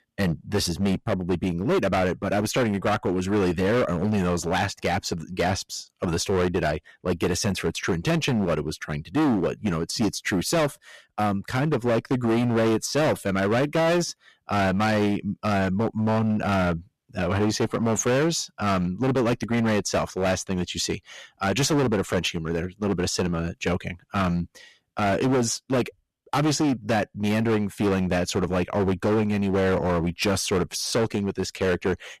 and this is me probably being late about it but i was starting to grok what was really there and only in those last gaps of the gasps of the story did i like get a sense for its true intention what it was trying to do what you know it see its true self um, kind of like the green ray itself am i right guys uh, my uh, mon, uh, how do you say it for mon frères? A um, little bit like the Green Ray itself, the last thing that you see. Uh, just a little bit of French humor. there, a little bit of cinema joking. Um, uh, it was like obviously that meandering feeling. That sort of like, are we going anywhere or are we just sort of sulking with this character?